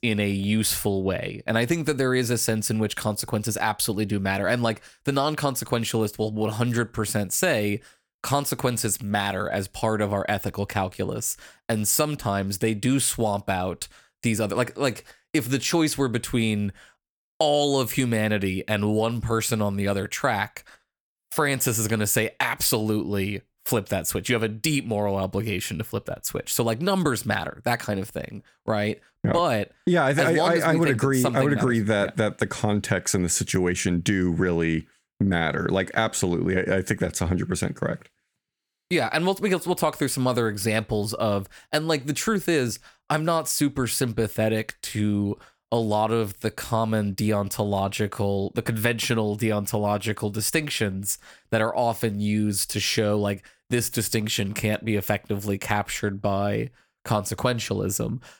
in a useful way, and I think that there is a sense in which consequences absolutely do matter. And like the non consequentialist will 100% say, Consequences matter as part of our ethical calculus, and sometimes they do swamp out these other. Like, like if the choice were between all of humanity and one person on the other track, Francis is going to say absolutely flip that switch. You have a deep moral obligation to flip that switch. So, like numbers matter, that kind of thing, right? Yeah. But yeah, I, th- I, I, I would think agree. I would agree matters, that yeah. that the context and the situation do really matter. Like, absolutely, I, I think that's hundred percent correct. Yeah, and we we'll, we'll talk through some other examples of and like the truth is I'm not super sympathetic to a lot of the common deontological the conventional deontological distinctions that are often used to show like this distinction can't be effectively captured by consequentialism,